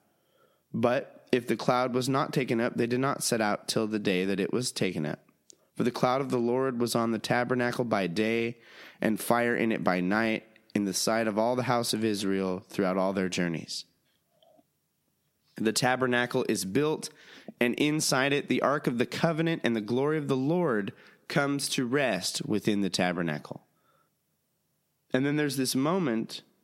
But if the cloud was not taken up, they did not set out till the day that it was taken up. For the cloud of the Lord was on the tabernacle by day, and fire in it by night, in the sight of all the house of Israel, throughout all their journeys. The tabernacle is built, and inside it, the ark of the covenant and the glory of the Lord comes to rest within the tabernacle. And then there's this moment